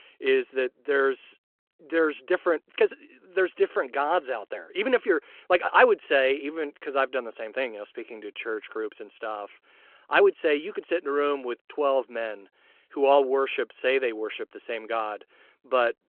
is that there's there's different, because there's different gods out there. Even if you're like, I would say, even because I've done the same thing, you know, speaking to church groups and stuff, I would say you could sit in a room with 12 men who all worship, say they worship the same God. But